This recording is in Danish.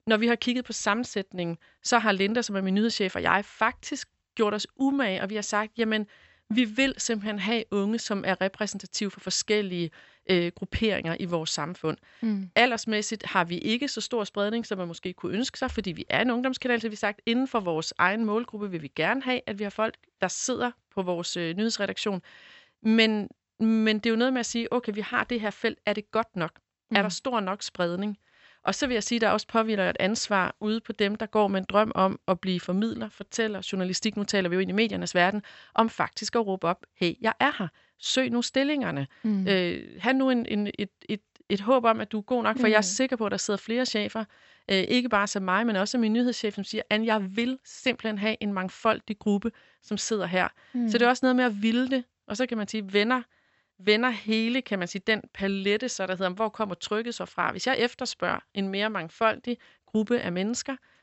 Når vi har kigget på sammensætningen, så har Linda, som er min nyhedschef, og jeg faktisk gjort os umage, og vi har sagt, at vi vil simpelthen have unge, som er repræsentative for forskellige grupperinger i vores samfund. Mm. Aldersmæssigt har vi ikke så stor spredning, som man måske kunne ønske sig, fordi vi er en ungdomskanal, så vi sagt, inden for vores egen målgruppe vil vi gerne have, at vi har folk, der sidder på vores øh, nyhedsredaktion. Men, men det er jo noget med at sige, okay, vi har det her felt. Er det godt nok? Er mm. der stor nok spredning? Og så vil jeg sige, at der også påvirker et ansvar ude på dem, der går med en drøm om at blive formidler, fortæller journalistik, nu taler vi jo ind i mediernes verden, om faktisk at råbe op, hey, jeg er her. Søg nu stillingerne. Mm. Øh, Han nu en, en, et, et, et håb om, at du er god nok, for mm. jeg er sikker på, at der sidder flere chefer. Øh, ikke bare som mig, men også min nyhedschef, som siger, at jeg vil simpelthen have en mangfoldig gruppe, som sidder her. Mm. Så det er også noget med at ville det. Og så kan man sige, venner hele kan man sige, den palette, så der hedder, hvor kommer trykket så fra. Hvis jeg efterspørger en mere mangfoldig gruppe af mennesker,